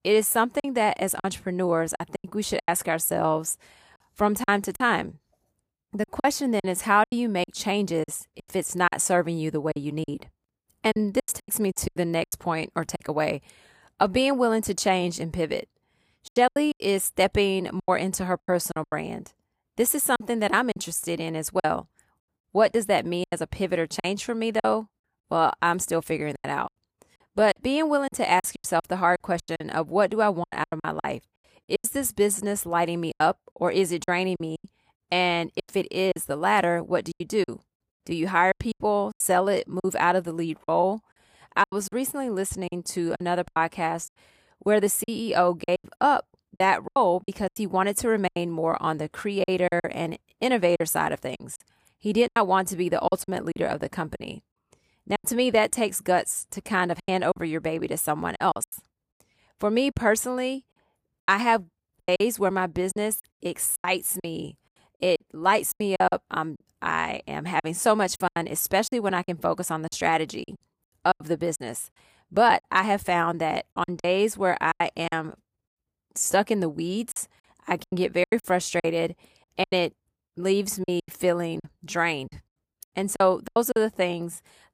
It is something that, as entrepreneurs, I think we should ask ourselves from time to time. The question then is how do you make changes if it's not serving you the way you need? And this takes me to the next point or takeaway of being willing to change and pivot. Shelley is stepping more into her personal brand. This is something that I'm interested in as well. What does that mean as a pivot or change for me though? Well, I'm still figuring that out. But being willing to ask yourself the hard question of what do I want out of my life? Is this business lighting me up or is it draining me? And if it is the latter, what do you do? Do you hire people, sell it, move out of the lead role? I was recently listening to another podcast where the CEO gave up that role because he wanted to remain more on the creator and innovator side of things. He did not want to be the ultimate leader of the company. Now, to me, that takes guts to kind of hand over your baby to someone else. For me personally, I have days where my business excites me, it lights me up. I'm, I am having so much fun, especially when I can focus on the strategy of the business. But I have found that on days where I am stuck in the weeds, I can get very frustrated and it leaves me feeling drained. And so those are the things